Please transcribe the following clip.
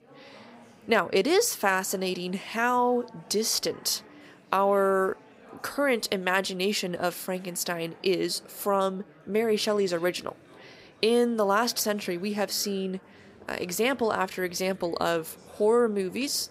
Now, it is fascinating how distant our current imagination of Frankenstein is from Mary Shelley's original. In the last century, we have seen uh, example after example of horror movies